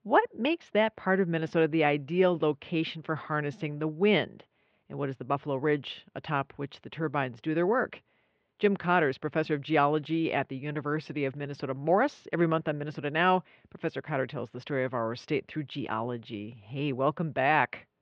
What makes that part of Minnesota the ideal location for harnessing the wind? And what is the Buffalo Ridge atop which the turbines do their work? Jim Cotter is professor of geology at the University of Minnesota Morris. Every month on Minnesota Now, Professor Cotter tells the story of our state through geology. Hey, welcome back.